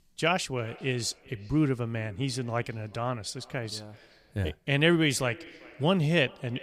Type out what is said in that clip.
Joshua is a brute of a man. He's like an Adonis. This guy's, and everybody's like one hit, and